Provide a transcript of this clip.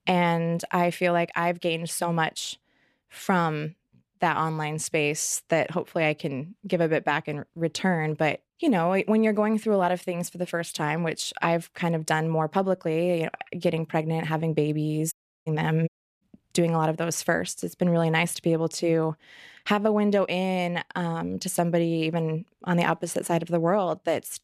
And I feel like I've gained so much from that online space that hopefully I can give a bit back in return. But, you know, when you're going through a lot of things for the first time, which I've kind of done more publicly, you know, getting pregnant, having babies, raising them, doing a lot of those first it's been really nice to be able to have a window in um, to somebody even on the opposite side of the world that's